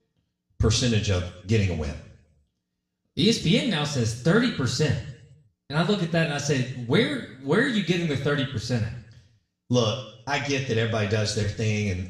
percentage of getting a win. ESPN now says thirty percent. And I look at that and I say, Where where are you getting the thirty percent at? Look, I get that everybody does their thing, and,